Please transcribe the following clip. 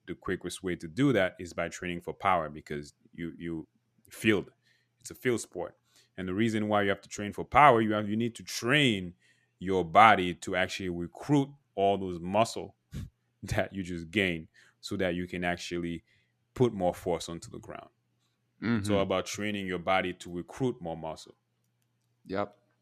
the quickest way to do that is by training for power because you you field it's a field sport and the reason why you have to train for power you have, you need to train your body to actually recruit all those muscle that you just gain so that you can actually put more force onto the ground mm-hmm. so about training your body to recruit more muscle yep